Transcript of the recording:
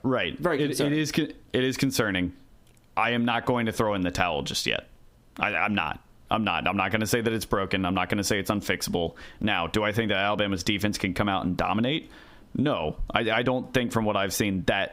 right? Very it, it is. Con- it is concerning. I am not going to throw in the towel just yet. I, I'm not. I'm not. I'm not going to say that it's broken. I'm not going to say it's unfixable. Now, do I think that Alabama's defense can come out and dominate? No, I, I don't think. From what I've seen, that